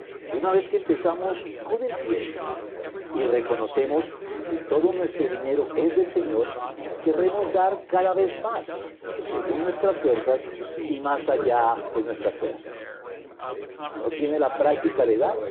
Y una vez que empezamos con el diezmo y reconocemos que todo nuestro dinero es del Señor, querremos dar cada vez más, según nuestras fuerzas y más allá de nuestras fuerzas. Si no tiene la práctica de dar,